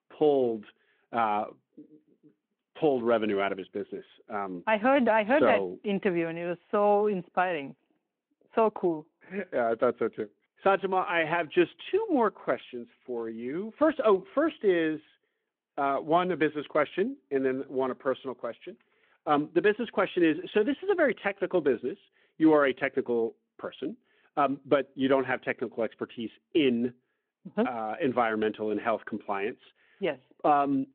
pulled uh, pulled revenue out of his business. Um, I heard I heard so. that interview, and it was so inspiring, so cool. yeah, I thought so too. Sajima, I have just two more questions for you. First, oh, first is uh, one a business question, and then one a personal question. Um, the business question is so this is a very technical business. You are a technical person, um, but you don't have technical expertise in mm-hmm. uh, environmental and health compliance. Yes. Um,